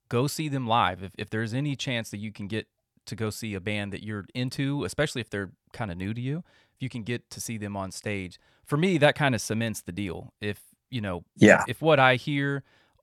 go see them live if if there's any chance that you can get to go see a band that you're into especially if they're kind of new to you if you can get to see them on stage for me that kind of cements the deal if you know yeah if, if what i hear